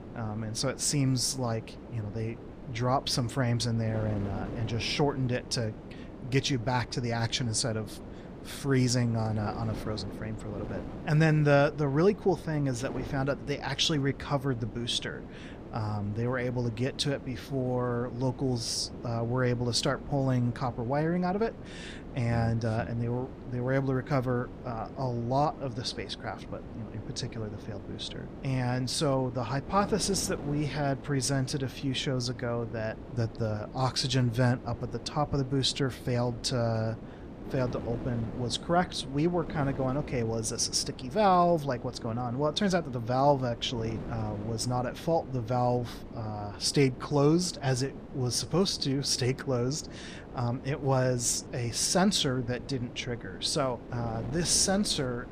Um, and so it seems like you know they dropped some frames in there and uh, and just shortened it to get you back to the action instead of. Freezing on a, on a frozen frame for a little bit, and then the the really cool thing is that we found out that they actually recovered the booster. Um, they were able to get to it before locals uh, were able to start pulling copper wiring out of it, and oh, uh, sure. and they were they were able to recover uh, a lot of the spacecraft, but you know in particular the failed booster. And so the hypothesis that we had presented a few shows ago that that the oxygen vent up at the top of the booster failed to failed to open was correct. We were kind of going, okay, well, is this a sticky valve? Like, what's going on? Well, it turns out that the valve actually uh, was not at fault. The valve uh, stayed closed as it was supposed to stay closed. Um, it was a sensor that didn't trigger. So uh, this sensor